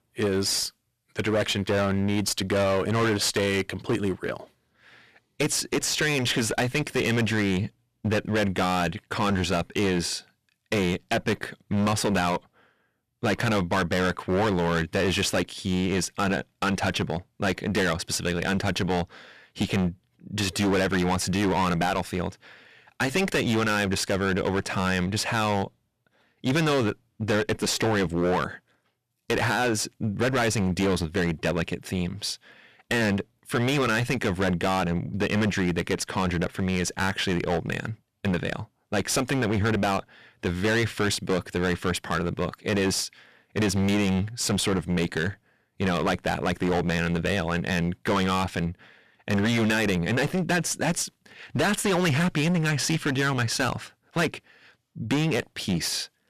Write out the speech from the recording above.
is the direction Darrow needs to go in order to stay completely real. It's, it's strange, because I think the imagery that Red God conjures up is a epic, muscled out, like kind of barbaric warlord that is just like he is un, untouchable, like Darrow specifically, untouchable. He can just do whatever he wants to do on a battlefield. I think that you and I have discovered over time just how, even though that they're, it's a story of war, it has Red Rising deals with very delicate themes, and for me, when I think of Red God and the imagery that gets conjured up for me, is actually the old man in the veil, like something that we heard about the very first book, the very first part of the book. It is, it is meeting some sort of maker, you know, like that, like the old man in the veil, and and going off and and reuniting. And I think that's that's that's the only happy ending I see for Daryl myself, like being at peace.